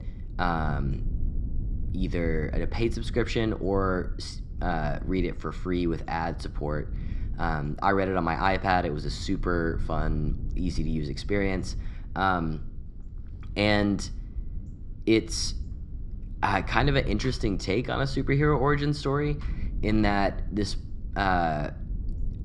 um, either at a paid subscription or uh, read it for free with ad support um, i read it on my ipad it was a super fun easy to use experience um, and it's a kind of an interesting take on a superhero origin story in that this